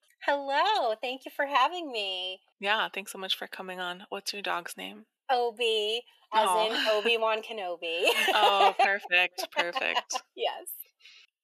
Hello, thank you for having me. Yeah, thanks so much for coming on. What's your dog's name? OB as oh. in Obi-Wan Kenobi. oh, perfect, perfect.